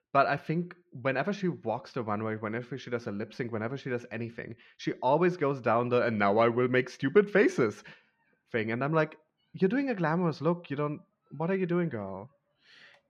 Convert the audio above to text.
But I think whenever she walks the runway, whenever she does a lip sync, whenever she does anything, she always goes down the and now I will make stupid faces thing. And I'm like, You're doing a glamorous look. You don't what are you doing, girl?